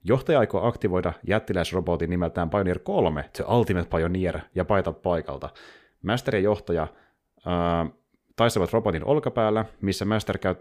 Johtaja aikoo aktivoida jättiläisrobotin nimeltään Pioneer 3, The Ultimate Pioneer, ja paita paikalta. Mästeri ja johtaja... Uh, taistavat robotin olkapäällä, missä Master